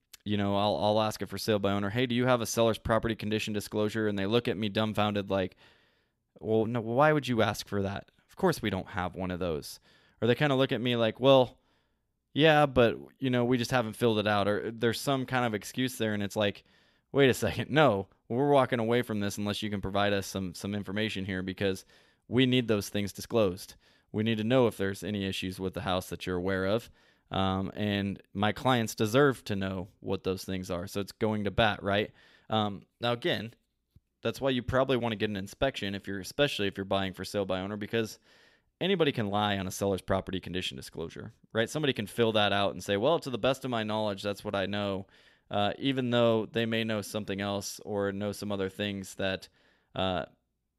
you know I'll, I'll ask it for sale by owner. Hey, do you have a seller's property condition disclosure? And they look at me dumbfounded, like, "Well, no. Why would you ask for that? Of course, we don't have one of those." Or they kind of look at me like, "Well," Yeah, but you know we just haven't filled it out, or there's some kind of excuse there, and it's like, wait a second, no, we're walking away from this unless you can provide us some some information here because we need those things disclosed. We need to know if there's any issues with the house that you're aware of, um, and my clients deserve to know what those things are. So it's going to bat right um, now again. That's why you probably want to get an inspection if you're especially if you're buying for sale by owner because. Anybody can lie on a seller's property condition disclosure, right? Somebody can fill that out and say, well, to the best of my knowledge, that's what I know, uh, even though they may know something else or know some other things that uh,